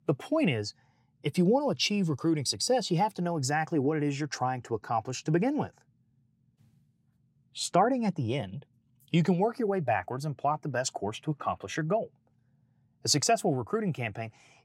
The point is, if you want to achieve recruiting success, you have to know exactly what it is you're trying to accomplish to begin with. Starting at the end, you can work your way backwards and plot the best course to accomplish your goal. A successful recruiting campaign